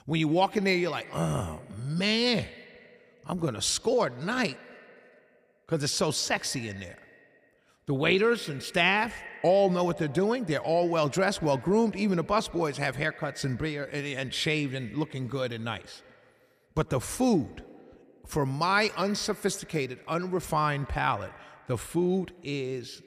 When you walk in there, you're like, oh, man, I'm going to score tonight because it's so sexy in there. The waiters and staff, all know what they're doing they're all well dressed well groomed even the bus boys have haircuts and beer and shaved and looking good and nice but the food for my unsophisticated unrefined palate the food is